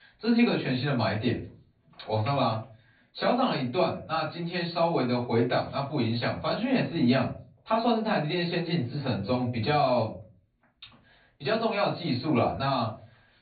，这是一个全新的买点，往上拉，小涨了一段。那今天稍微的回档，那不影响。凡讯也是一样，它算是台积电先进制程中比较。比较重要的技术啦，那